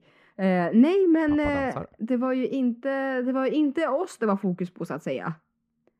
Uh, nej, men uh, det var ju inte, det var inte oss det var fokus på, så att säga.